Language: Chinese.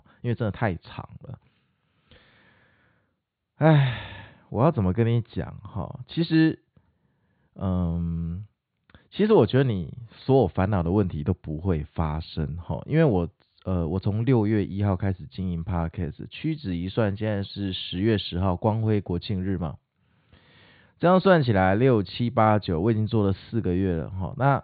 因为真的太长了。哎，我要怎么跟你讲哈？其实，嗯，其实我觉得你所有烦恼的问题都不会发生哈，因为我呃，我从六月一号开始经营 p a r k a s t 屈指一算，现在是十月十号，光辉国庆日嘛。这样算起来，六七八九，我已经做了四个月了哈。那